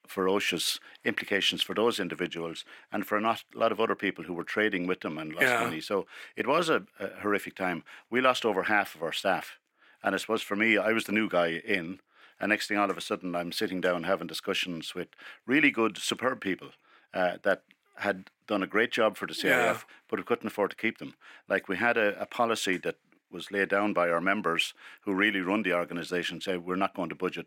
ferocious implications for those individuals and for a lot, a lot of other people who were trading with them and lost yeah. money. So it was a, a horrific time. We lost over half of our staff. And I suppose for me, I was the new guy in. And next thing all of a sudden, I'm sitting down having discussions with really good, superb people uh, that. Had done a great job for the CIF, yeah. but we couldn't afford to keep them. Like, we had a, a policy that was laid down by our members who really run the organization say, we're not going to budget